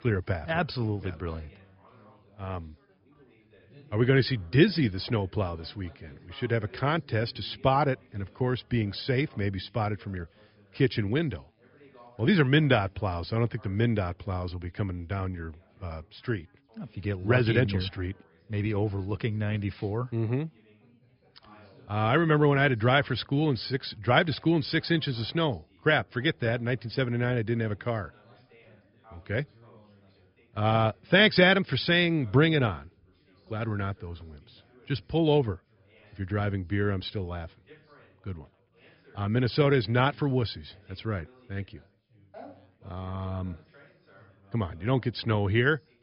a Absolutely yeah. brilliant. Um, are we going to see Dizzy the Snow Plow this weekend? We should have a contest to spot it. And of course, being safe, maybe spot it from your kitchen window. Well, these are MinDot plows, so I don't think the MinDot plows will be coming down your uh, street. If you get lucky residential street, maybe overlooking ninety four. Mm-hmm. Uh, I remember when I had to drive for school and six drive to school in six inches of snow. Crap, forget that. In Nineteen seventy nine, I didn't have a car. Okay, uh, thanks, Adam, for saying bring it on. Glad we're not those wimps. Just pull over if you're driving beer. I'm still laughing. Good one. Uh, Minnesota is not for wussies. That's right. Thank you. Um, come on! You don't get snow here.